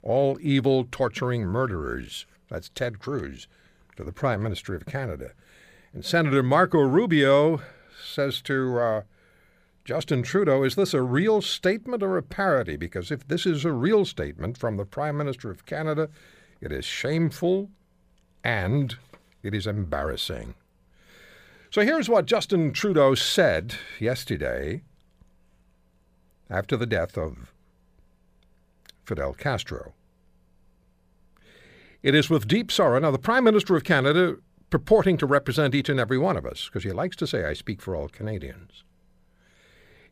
all evil, torturing murderers. That's Ted Cruz to the Prime Minister of Canada. And Senator Marco Rubio says to uh, Justin Trudeau, is this a real statement or a parody? Because if this is a real statement from the Prime Minister of Canada, it is shameful and it is embarrassing. So here's what Justin Trudeau said yesterday after the death of Fidel Castro. It is with deep sorrow. Now, the Prime Minister of Canada, purporting to represent each and every one of us, because he likes to say I speak for all Canadians,